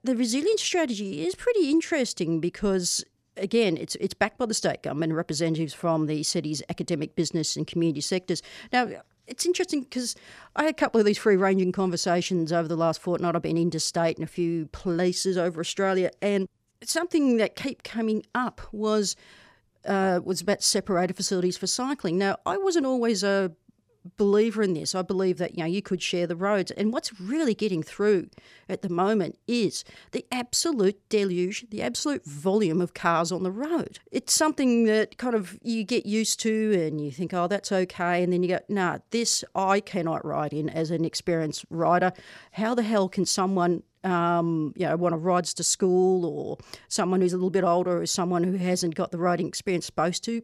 the resilience strategy is pretty interesting because, again, it's it's backed by the state government, I and representatives from the city's academic, business, and community sectors. Now, it's interesting because I had a couple of these free ranging conversations over the last fortnight. I've been interstate and a few places over Australia, and something that kept coming up was. Uh, was about separated facilities for cycling. Now, I wasn't always a Believer in this, I believe that you know you could share the roads. And what's really getting through at the moment is the absolute deluge, the absolute volume of cars on the road. It's something that kind of you get used to, and you think, oh, that's okay. And then you go, nah, this I cannot ride in as an experienced rider. How the hell can someone, um, you know, want to ride to school, or someone who's a little bit older, or someone who hasn't got the riding experience supposed to